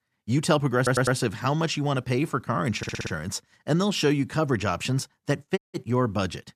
You tell Progressive how much you want to pay for car insurance, and they'll show you coverage options that fit your budget.